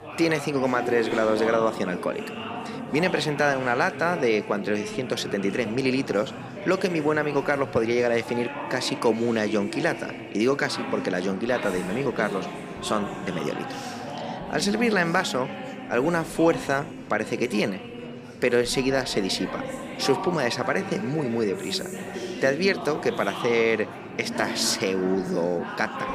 Tiene 5,3 grados de graduación alcohólica. Viene presentada en una lata de 473 de mililitros, lo que mi buen amigo Carlos podría llegar a definir casi como una yonquilata. Y digo casi porque las yonquilatas de mi amigo Carlos son de medio litro. Al servirla en vaso, alguna fuerza parece que tiene, pero enseguida se disipa. Su espuma desaparece muy, muy deprisa. Te advierto que para hacer esta pseudo-cata